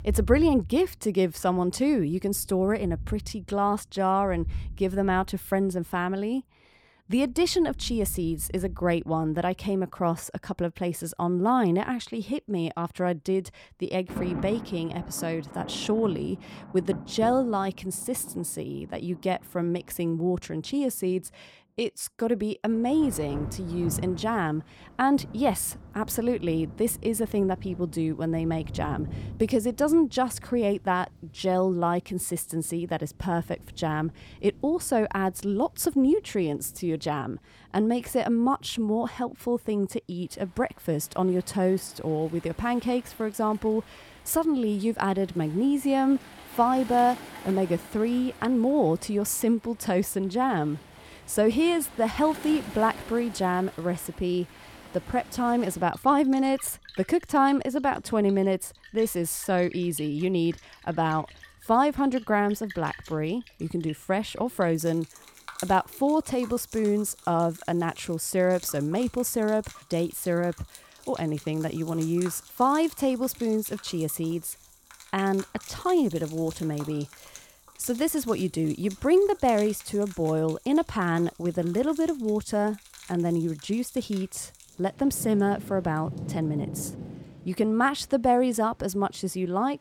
it's a brilliant gift to give someone too you can store it in a pretty glass jar and give them out to friends and family the addition of chia seeds is a great one that I came across a couple of places online. It actually hit me after I did the egg free baking episode that surely, with the gel like consistency that you get from mixing water and chia seeds, it's got to be amazing to use in jam. And yes, absolutely, this is a thing that people do when they make jam because it doesn't just create that gel like consistency that is perfect for jam, it also adds lots of nutrients to your jam and makes it a much more helpful thing to eat at breakfast on your toast or with your pancakes, for example. Suddenly, you've added magnesium, fiber, omega 3, and more to your simple toast and jam. So, here's the healthy blackberry jam recipe. The prep time is about five minutes. The cook time is about 20 minutes. This is so easy. You need about 500 grams of blackberry. You can do fresh or frozen. About four tablespoons of a natural syrup, so maple syrup, date syrup, or anything that you want to use. Five tablespoons of chia seeds, and a tiny bit of water, maybe. So, this is what you do. You bring the berries to a boil in a pan with a little bit of water, and then you reduce the heat, let them simmer for about 10 minutes you can mash the berries up as much as you